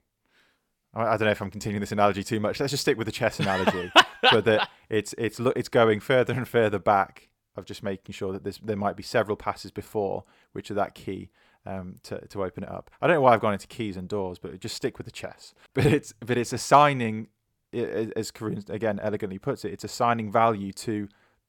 the. I don't know if I'm continuing this analogy too much. Let's just stick with the chess analogy, but that it's it's look it's going further and further back of just making sure that this, there might be several passes before which are that key um, to to open it up. I don't know why I've gone into keys and doors, but just stick with the chess. But it's but it's assigning it, it, as Karun again elegantly puts it, it's assigning value to